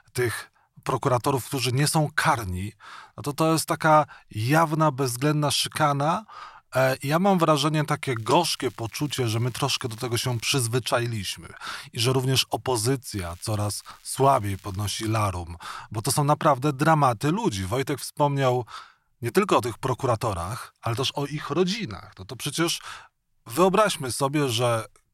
tych Prokuratorów, którzy nie są karni, no to to jest taka jawna, bezwzględna szykana. E, ja mam wrażenie takie gorzkie poczucie, że my troszkę do tego się przyzwyczailiśmy i że również opozycja coraz słabiej podnosi larum, bo to są naprawdę dramaty ludzi. Wojtek wspomniał nie tylko o tych prokuratorach, ale też o ich rodzinach. No To przecież wyobraźmy sobie, że